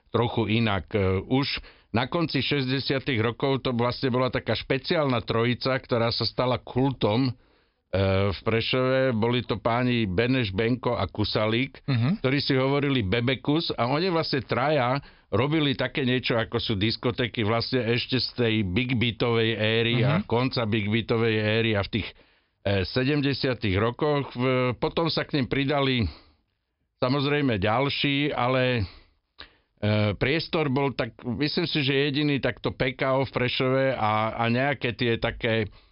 trochu inak. Už na konci 60 rokov to vlastne bola taká špeciálna trojica, ktorá sa stala kultom, v Prešove boli to páni Beneš, Benko a Kusalík, uh-huh. ktorí si hovorili Bebekus a oni vlastne traja robili také niečo ako sú diskotéky vlastne ešte z tej Big Bitovej éry uh-huh. a konca Big Bitovej éry a v tých eh, 70. rokoch. V, potom sa k nim pridali samozrejme ďalší, ale eh, priestor bol tak, myslím si, že jediný takto PKO v Prešove a, a nejaké tie také